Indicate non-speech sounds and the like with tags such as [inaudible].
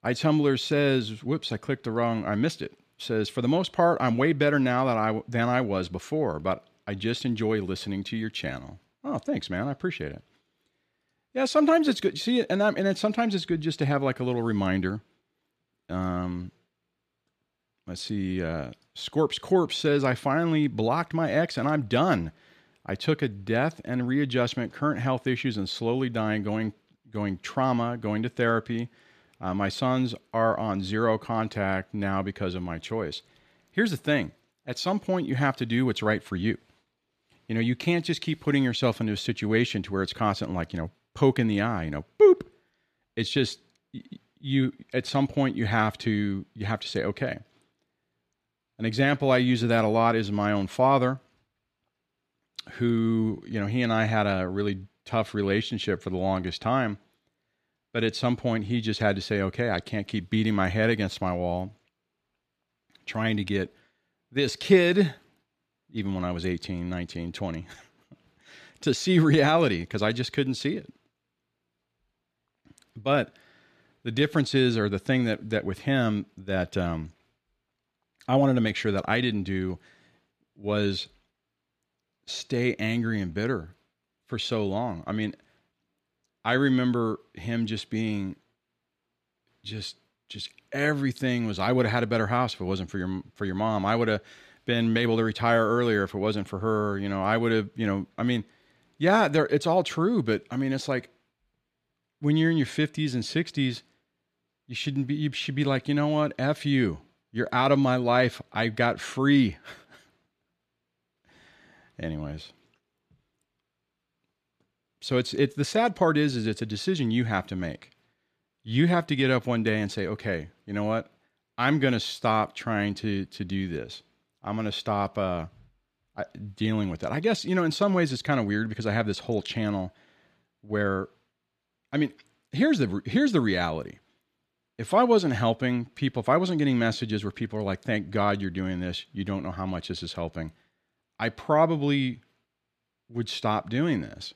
I Tumblr says, "Whoops, I clicked the wrong. I missed it." Says for the most part, I'm way better now that I than I was before, but I just enjoy listening to your channel. Oh, thanks, man. I appreciate it. Yeah, sometimes it's good. See, and that, and it's, sometimes it's good just to have like a little reminder. Um. Let's see. Uh, Scorp's corpse says I finally blocked my ex and I'm done. I took a death and readjustment. Current health issues and slowly dying. Going, going trauma. Going to therapy. Uh, my sons are on zero contact now because of my choice. Here's the thing: at some point, you have to do what's right for you. You know, you can't just keep putting yourself into a situation to where it's constant, like you know, poke in the eye, you know, boop. It's just you. At some point, you have to. You have to say okay. An example I use of that a lot is my own father who, you know, he and I had a really tough relationship for the longest time. But at some point he just had to say, "Okay, I can't keep beating my head against my wall trying to get this kid, even when I was 18, 19, 20, [laughs] to see reality because I just couldn't see it." But the difference is are the thing that that with him that um I wanted to make sure that I didn't do was stay angry and bitter for so long. I mean, I remember him just being just just everything was I would have had a better house if it wasn't for your for your mom. I would have been able to retire earlier if it wasn't for her, you know. I would have, you know, I mean, yeah, there it's all true, but I mean it's like when you're in your 50s and 60s you shouldn't be you should be like, you know what? F you. You're out of my life. i got free [laughs] anyways. So it's, it's, the sad part is, is, it's a decision you have to make. You have to get up one day and say, okay, you know what? I'm going to stop trying to, to do this. I'm going to stop, uh, dealing with that. I guess, you know, in some ways it's kind of weird because I have this whole channel where, I mean, here's the, here's the reality. If I wasn't helping people, if I wasn't getting messages where people are like, "Thank God you're doing this," you don't know how much this is helping. I probably would stop doing this,